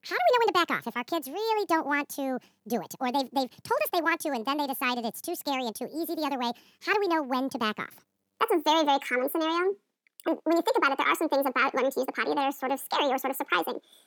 How do we know when to back off if our kids really don't want to do it or they've they've told us they want to and then they decided it's too scary and too easy the other way how do we know when to back off That's a very very common scenario and when you think about it there are some things about learning to use the potty that are sort of scary or sort of surprising